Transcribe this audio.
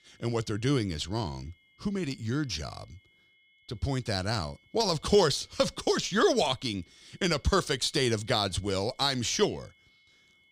and what they're doing is wrong. Who made it your job to point that out? Well, of course, of course you're walking in a perfect state of God's will, I'm sure.